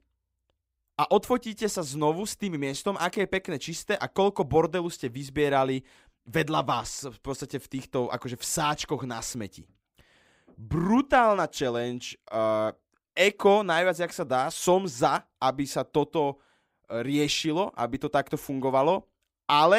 a odfotíte sa znovu s tým miestom, aké je pekné, čisté a koľko bordelu ste vyzbierali vedľa vás v podstate v týchto akože v sáčkoch na smeti. Brutálna challenge. eko, najviac jak sa dá, som za, aby sa toto riešilo, aby to takto fungovalo,